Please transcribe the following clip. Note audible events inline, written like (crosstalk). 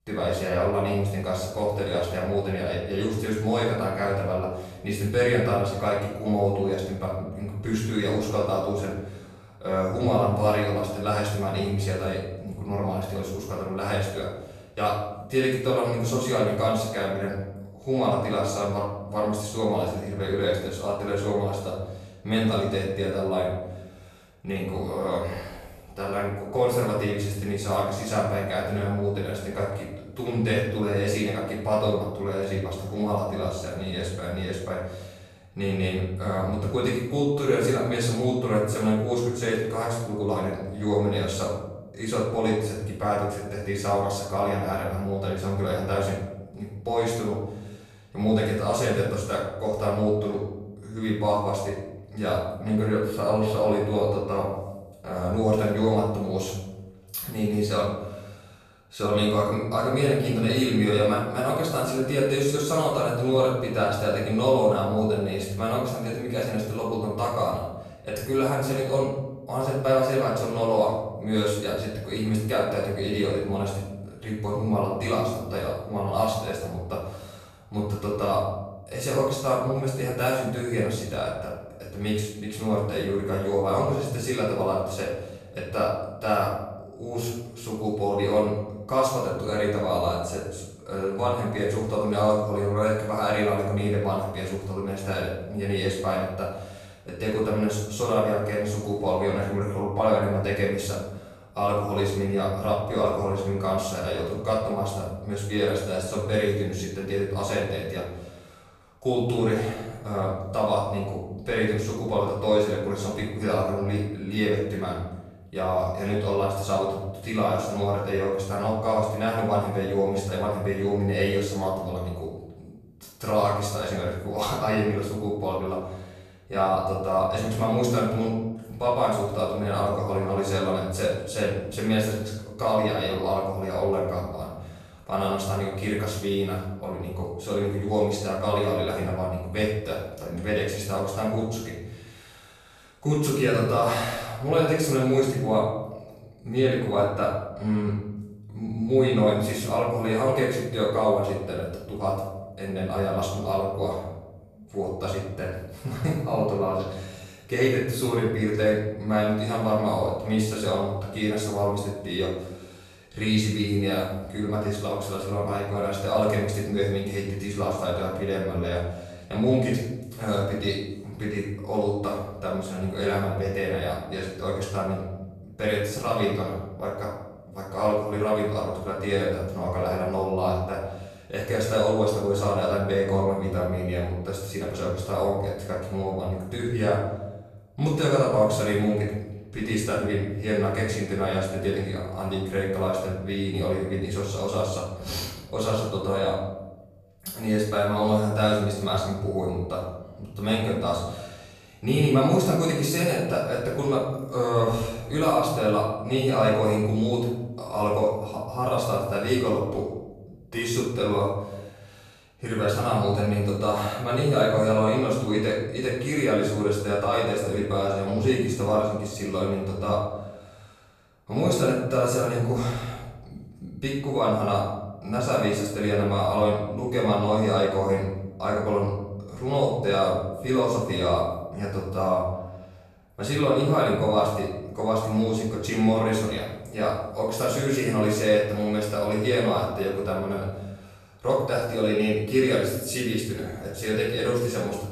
ja ollaan ihmisten kanssa kohteliasta ja muuten, ja just, just moikataan käytävällä, niin sitten perjantaina se kaikki kumoutuu ja sitten pystyy ja uskaltautuu sen humalan varjolla sitten lähestymään ihmisiä, tai ei niin normaalisti olisi uskaltanut lähestyä. Ja tietenkin tuollainen niin sosiaalinen kanssakäyminen humalatilassa on varmasti suomalaisille hirveän yleistä, jos ajattelee suomalaista mentaliteettia tällainen. Niin kuin, äh, tällään konservatiivisesti niin se on aika sisäänpäin käytynyt ja muuten ja sitten kaikki tunteet tulee esiin ja kaikki patoumat tulee esiin vasta humalatilassa ja niin edespäin. Niin edespäin. Niin, niin, äh, mutta kuitenkin kulttuuri on sillä mielessä muuttunut, että semmoinen 60-70-80-lukulainen juominen, jossa isot poliittisetkin päätökset tehtiin saunassa, kaljan äärellä muuten niin se on kyllä ihan täysin niin kuin poistunut. Ja muutenkin, että asenteet on sitä kohtaa muuttunut hyvin vahvasti ja niin kuin jo tuossa alussa oli tuo tota, nuorten juomattomuus, niin, niin se on, se on niin kuin aika, aika, mielenkiintoinen ilmiö. Ja mä, mä en oikeastaan sille tiedä, että jos, jos sanotaan, että nuoret pitää sitä jotenkin nolona ja muuten, niin mä en oikeastaan tiedä, mikä siinä sitten lopulta on takana. Että kyllähän se nyt on, onhan se päivä selvää, että se on noloa myös. Ja sitten kun ihmiset käyttäytyy kun idiotit monesti, riippuen humalan tilasta tai humalan asteesta, mutta... mutta tota, ei se oikeastaan mun mielestä ihan täysin tyhjänä sitä, että, että miksi, miksi ei juurikaan juo, vai onko se sitten sillä tavalla, että, se, että, tämä uusi sukupolvi on kasvatettu eri tavalla, että se vanhempien suhtautuminen alkoholiin on ehkä vähän erilainen kuin niiden vanhempien suhtautuminen sitä ja niin edespäin, että, että joku tämmöinen sodan jälkeinen sukupolvi on esimerkiksi ollut paljon enemmän tekemissä alkoholismin ja rappioalkoholismin kanssa ja joutunut katsomaan myös vierestä ja sitten se on periytynyt sitten tietyt asenteet ja kulttuuritavat niinku perityn sukupolvelta toisille, kunnes se on pikkuhiljaa alkanut li- lievettymään. Ja, ja, nyt ollaan sitten saavutettu tilaa, jossa nuoret ei oikeastaan ole kauheasti nähnyt vanhempien juomista, ja vanhempien juominen ei ole samalla tavalla niin traagista esimerkiksi kuin aiemmilla sukupolvilla. Ja tota, esimerkiksi mä muistan, että mun papan suhtautuminen alkoholin oli sellainen, että se, sen, sen mielestä esimerkiksi kalja ei ollut alkoholia ollenkaan, vaan Vanhanostaa niinku kirkas viina, oli, niin kuin, se oli niin kuin juomista ja kalja oli lähinnä vaan niin vettä tai vedeksistä, oikeastaan kutsuki. Kutsuki ja tota, mulla on jotenkin semmoinen muistikuva, mielikuva, että mm, muinoin, siis alkoholia on keksitty jo kauan sitten, että tuhat ennen ajanlaskun alkua vuotta sitten. (laughs) Autolla on se kehitetty suurin piirtein, mä en nyt ihan varma ole, että missä se on, mutta Kiinassa valmistettiin jo. Riisiviiniä kylmä tislauksilla silloin aikoina, ja sitten alkemistit myöhemmin kehitti tislaustaitoja pidemmälle ja, ja munkit piti, piti olutta tämmöisenä niin elämän veteenä ja, ja sitten oikeastaan niin periaatteessa ravintona, vaikka, vaikka alkoholin ravintoarvot kyllä tiedetään, että ne on aika lähellä nollaa, että ehkä jostain oluesta voi saada jotain B3-vitamiinia, mutta siinäpä se oikeastaan onkin, että kaikki muu on vaan niin tyhjää. Mutta joka tapauksessa niin munkit piti sitä hyvin hienona keksintönä ja sitten tietenkin antiin kreikkalaisten viini oli hyvin isossa osassa, osassa tota, ja niin edespäin. Ja mä unoin ihan täysin mistä mä äsken puhuin, mutta, mutta menköön taas. Niin, niin mä muistan kuitenkin sen, että, että kun mä ö, yläasteella niihin aikoihin kun muut alkoi harrastaa tätä viikonlopputissuttelua, hirveä sana muuten, niin tota, mä niihin aikoihin aloin innostua itse kirjallisuudesta ja taiteesta ylipäänsä ja musiikista varsinkin silloin, niin tota, mä muistan, että tällaisena niin kuin pikkuvanhana näsäviisastelijana mä aloin lukemaan noihin aikoihin aika paljon runoutteja, filosofiaa, ja filosofiaa tota, Mä silloin ihailin kovasti, kovasti muusikko Jim Morrisonia ja oikeastaan syy siihen oli se, että mun mielestä oli hienoa, että joku tämmöinen Rocktähti oli niin kirjallisesti sivistynyt, että se jotenkin edusti semmoista